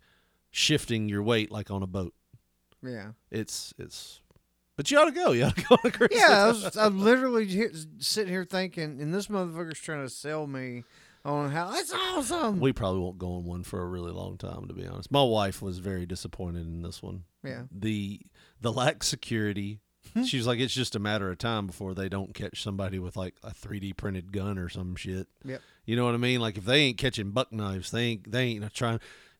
shifting your weight like on a boat. Yeah, it's it's. But you ought to go. You ought to go. On yeah, I'm literally hit, sitting here thinking, and this motherfucker's trying to sell me. Oh that's awesome! We probably won't go on one for a really long time, to be honest. My wife was very disappointed in this one. Yeah the the lack of security. she was like, "It's just a matter of time before they don't catch somebody with like a three D printed gun or some shit." Yep, you know what I mean. Like if they ain't catching buck knives, think they, they ain't trying.